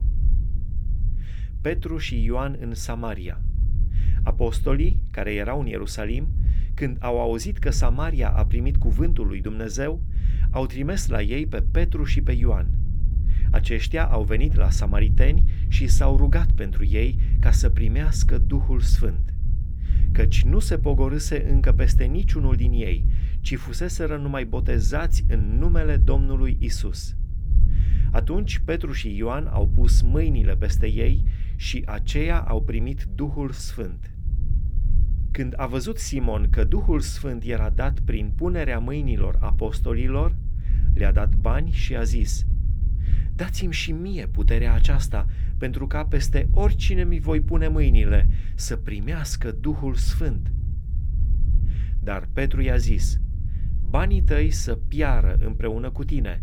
Petru și Ioan în Samaria. Apostolii care erau în Ierusalim, când au auzit că Samaria a primit cuvântul lui Dumnezeu, au trimis la ei pe Petru și pe Ioan. Aceștia au venit la samariteni și s-au rugat pentru ei ca să primească Duhul Sfânt căci nu se pogorâse încă peste niciunul din ei, ci fuseseră numai botezați în numele Domnului Isus. Atunci Petru și Ioan au pus mâinile peste ei și aceia au primit Duhul Sfânt. Când a văzut Simon că Duhul Sfânt era dat prin punerea mâinilor apostolilor, le-a dat bani și a zis, Dați-mi și mie puterea aceasta, pentru ca peste oricine mi voi pune mâinile să primească Duhul Sfânt. Dar Petru i-a zis, banii tăi să piară împreună cu tine,